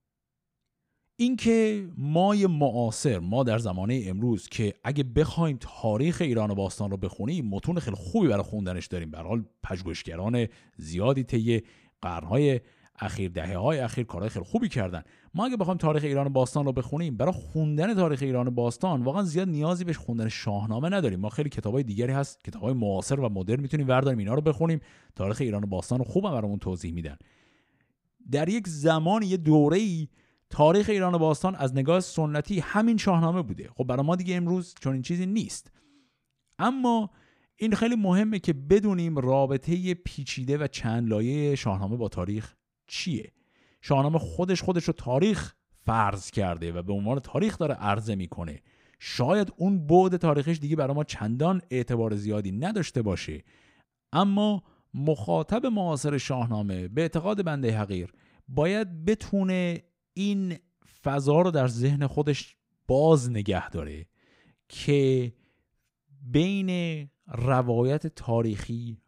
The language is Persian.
اینکه ما یه معاصر ما در زمانه امروز که اگه بخوایم تاریخ ایران و باستان رو بخونیم متون خیلی خوبی برای خوندنش داریم به هر حال زیادی طی قرن‌های اخیر دهه های اخیر کارهای خیلی خوبی کردن ما اگه بخوام تاریخ ایران باستان رو بخونیم برای خوندن تاریخ ایران باستان واقعا زیاد نیازی بهش خوندن شاهنامه نداریم ما خیلی کتابای دیگری هست کتابای معاصر و مدرن میتونیم برداریم اینا رو بخونیم تاریخ ایران باستان رو خوب برامون توضیح میدن در یک زمانی یه دوره ای تاریخ ایران باستان از نگاه سنتی همین شاهنامه بوده خب برای ما دیگه امروز چون این چیزی نیست اما این خیلی مهمه که بدونیم رابطه پیچیده و چند لایه شاهنامه با تاریخ چیه شاهنامه خودش خودش رو تاریخ فرض کرده و به عنوان تاریخ داره عرضه میکنه شاید اون بعد تاریخش دیگه برای ما چندان اعتبار زیادی نداشته باشه اما مخاطب معاصر شاهنامه به اعتقاد بنده حقیر باید بتونه این فضا رو در ذهن خودش باز نگه داره که بین روایت تاریخی